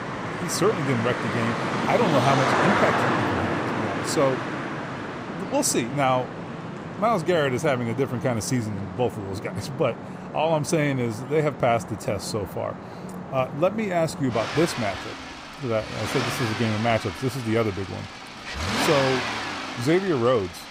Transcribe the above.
he certainly didn't wreck the game. I don't know how much impact he even had, to be honest. So we'll see. Now, Miles Garrett is having a different kind of season than both of those guys. But all I'm saying is they have passed the test so far. Uh, Let me ask you about this matchup. I said this is a game of matchups. This is the other big one. So Xavier Rhodes